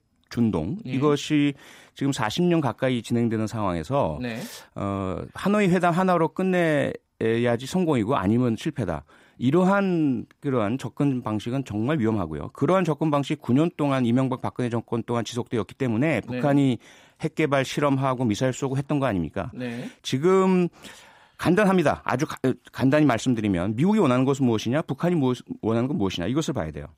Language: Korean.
준동 네. 이것이 지금 40년 가까이 진행되는 상황에서 네. 어, 하노이 회담 하나로 끝내야지 성공이고 아니면 실패다 이러한 그러한 접근 방식은 정말 위험하고요. 그러한 접근 방식 9년 동안 이명박 박근혜 정권 동안 지속되었기 때문에 북한이 네. 핵 개발 실험하고 미사일 쏘고 했던 거 아닙니까? 네. 지금. 간단합니다. 아주 가, 간단히 말씀드리면 미국이 원하는 것은 무엇이냐 북한이 뭐, 원하는 건 무엇이냐 이것을 봐야 돼요.